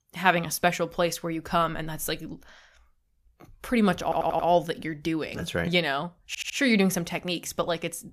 having a special place where you come and that's like pretty much all that you're doing that's right you know sure you're doing some techniques but like it's